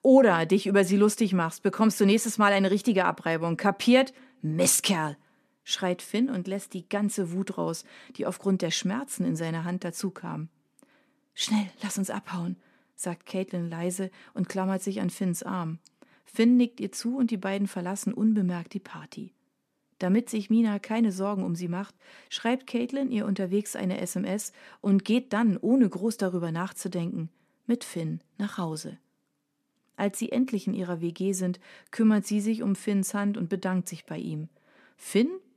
oder dich über sie lustig machst, bekommst du nächstes Mal eine richtige Abreibung. Kapiert? Mistkerl! Schreit Finn und lässt die ganze Wut raus, die aufgrund der Schmerzen in seiner Hand dazukam. Schnell, lass uns abhauen, sagt Caitlin leise und klammert sich an Finns Arm. Finn nickt ihr zu und die beiden verlassen unbemerkt die Party. Damit sich Mina keine Sorgen um sie macht, schreibt Caitlin ihr unterwegs eine SMS und geht dann, ohne groß darüber nachzudenken, mit Finn nach Hause. Als sie endlich in ihrer WG sind, kümmert sie sich um Finns Hand und bedankt sich bei ihm. Finn?